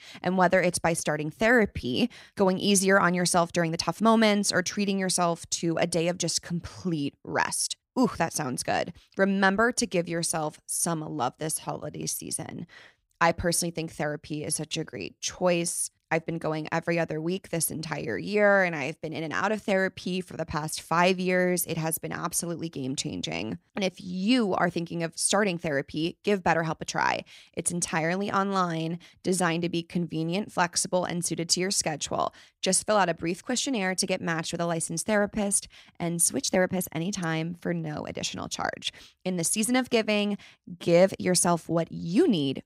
And whether it's by starting therapy, going easier on yourself during the tough moments, or treating yourself to a day of just complete rest. Ooh, that sounds good. Remember to give yourself some love this holiday season. I personally think therapy is such a great choice. I've been going every other week this entire year, and I've been in and out of therapy for the past five years. It has been absolutely game changing. And if you are thinking of starting therapy, give BetterHelp a try. It's entirely online, designed to be convenient, flexible, and suited to your schedule. Just fill out a brief questionnaire to get matched with a licensed therapist and switch therapists anytime for no additional charge in the season of giving, give yourself what you need